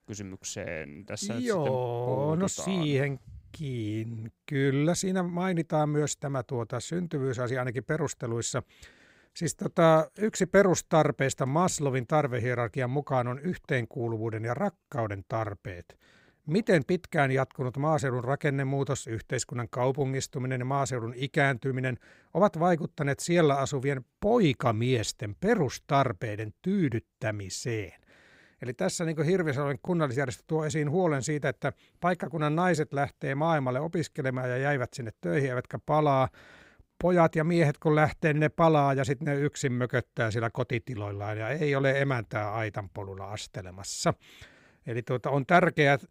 kysymykseen? Tässä Joo, nyt sitten no siihenkin. Kyllä, siinä mainitaan myös tämä tuota, syntyvyysasia ainakin perusteluissa. Siis, tota, yksi perustarpeista Maslovin tarvehierarkian mukaan on yhteenkuuluvuuden ja rakkauden tarpeet. Miten pitkään jatkunut maaseudun rakennemuutos, yhteiskunnan kaupungistuminen ja maaseudun ikääntyminen ovat vaikuttaneet siellä asuvien poikamiesten perustarpeiden tyydyttämiseen? Eli tässä niin kuin kunnallisjärjestö tuo esiin huolen siitä, että paikkakunnan naiset lähtee maailmalle opiskelemaan ja jäivät sinne töihin, eivätkä palaa. Pojat ja miehet kun lähtee, ne palaa ja sitten ne yksin mököttää siellä kotitiloillaan ja ei ole emäntää aitan polulla astelemassa. Eli tuota, on tärkeää,